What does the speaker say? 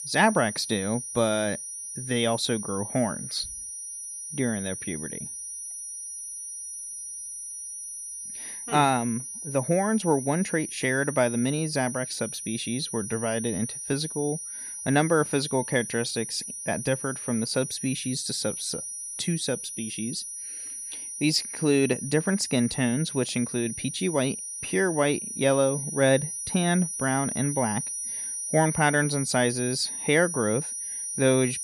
zabrax do, but they also grow horns during their puberty. Hmm. Um, the horns were one trait shared by the many zabrax subspecies. Were divided into physical a number of physical characteristics that differed from the subspecies to two subs- to subspecies these include different skin tones which include peachy white pure white yellow red tan brown and black horn patterns and sizes hair growth though it should